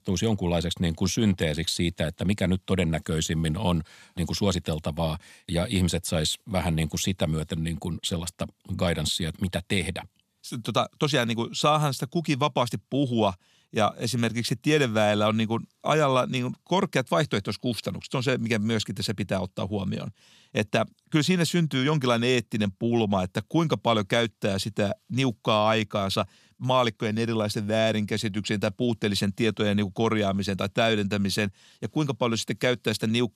niin synteesiksi siitä, että mikä nyt todennäköisimmin on niin kuin suositeltavaa ja ihmiset sais vähän niin kuin sitä myöten niin kuin sellaista guidancea, että mitä tehdä. Tota, tosiaan niin kuin saahan sitä kukin vapaasti puhua, ja esimerkiksi tiedeväellä on niin kuin ajalla niin kuin korkeat vaihtoehtoiskustannukset, on se, mikä myöskin tässä pitää ottaa huomioon. Että kyllä siinä syntyy jonkinlainen eettinen pulma, että kuinka paljon käyttää sitä niukkaa aikaansa maalikkojen erilaisten väärinkäsityksen tai puutteellisen tietojen niin korjaamiseen tai täydentämiseen ja kuinka paljon sitten käyttää sitä